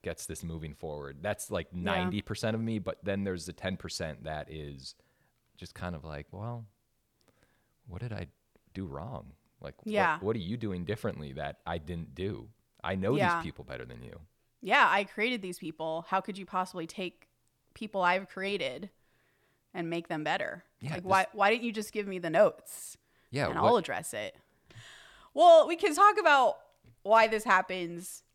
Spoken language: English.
gets this moving forward. That's like ninety yeah. percent of me, but then there's the ten percent that is just kind of like, well, what did I do wrong? Like yeah. what, what are you doing differently that I didn't do? I know yeah. these people better than you. Yeah, I created these people. How could you possibly take people I've created and make them better? Yeah, like this- why why didn't you just give me the notes? Yeah. And what- I'll address it. Well we can talk about why this happens